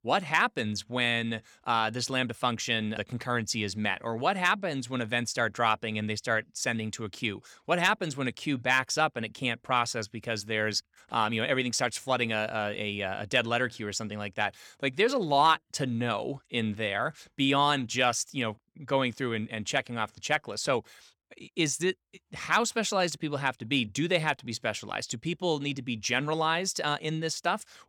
what happens when uh, this lambda function the concurrency is met or what happens when events start dropping and they start sending to a queue what happens when a queue backs up and it can't process because there's um, you know everything starts flooding a, a, a, a dead letter queue or something like that like there's a lot to know in there beyond just you know going through and, and checking off the checklist so is this, how specialized do people have to be? Do they have to be specialized? Do people need to be generalized uh, in this stuff?